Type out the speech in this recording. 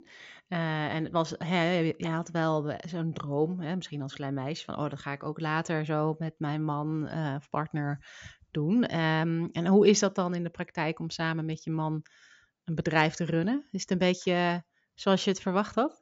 Uh, en het was. Hè, jij had wel zo'n droom, hè, misschien als klein meisje. Van, oh, dat ga ik ook later zo met mijn man uh, of partner doen. Um, en hoe is dat dan in de praktijk om samen met je man een bedrijf te runnen? Is het een beetje zoals je het verwacht had?